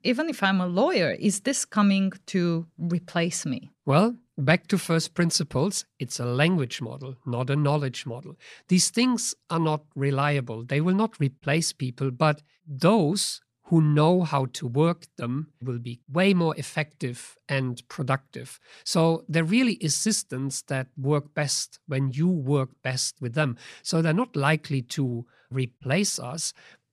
even if I'm a lawyer, is this coming to replace me? Well, back to first principles it's a language model, not a knowledge model. These things are not reliable. They will not replace people, but those who know how to work them will be way more effective and productive so they're really assistants that work best when you work best with them so they're not likely to replace us